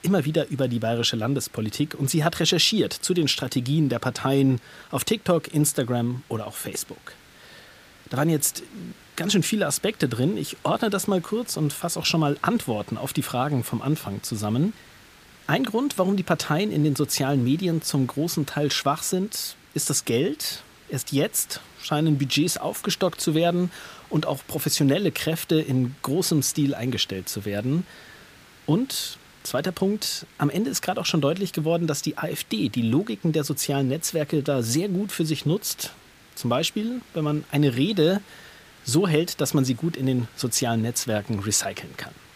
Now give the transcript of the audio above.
immer wieder über die bayerische Landespolitik und sie hat recherchiert zu den Strategien der Parteien auf TikTok, Instagram oder auch Facebook. Da waren jetzt ganz schön viele Aspekte drin. Ich ordne das mal kurz und fasse auch schon mal Antworten auf die Fragen vom Anfang zusammen. Ein Grund, warum die Parteien in den sozialen Medien zum großen Teil schwach sind, ist das Geld. Erst jetzt scheinen Budgets aufgestockt zu werden und auch professionelle Kräfte in großem Stil eingestellt zu werden. Und zweiter Punkt, am Ende ist gerade auch schon deutlich geworden, dass die AfD die Logiken der sozialen Netzwerke da sehr gut für sich nutzt. Zum Beispiel, wenn man eine Rede so hält, dass man sie gut in den sozialen Netzwerken recyceln kann.